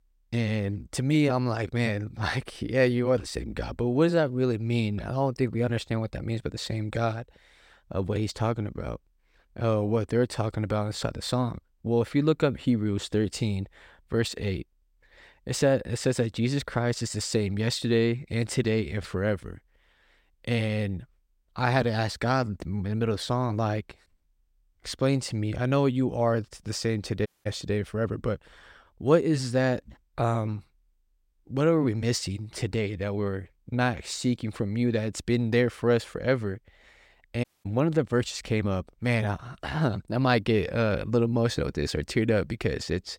And to me, I'm like, man, like, yeah, you are the same God. But what does that really mean? I don't think we understand what that means, but the same God of uh, what he's talking about, uh, what they're talking about inside the song. Well, if you look up Hebrews 13, verse 8, it, said, it says that Jesus Christ is the same yesterday and today and forever. And I had to ask God in the middle of the song, like, Explain to me, I know you are the same today, yesterday, forever, but what is that, um, what are we missing today that we're not seeking from you that's been there for us forever? And one of the verses came up, man, I, I might get a little emotional with this or teared up because it's